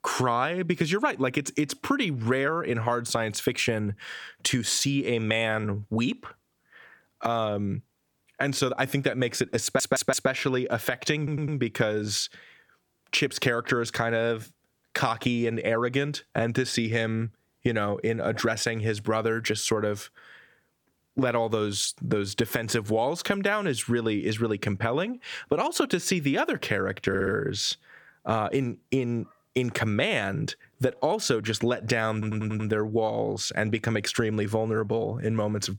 cry because you're right like it's it's pretty rare in hard science fiction to see a man weep um and so i think that makes it especially affecting because chips character is kind of cocky and arrogant and to see him you know in addressing his brother just sort of let all those those defensive walls come down is really is really compelling but also to see the other characters uh in in in command that also just let down their walls and become extremely vulnerable in moments of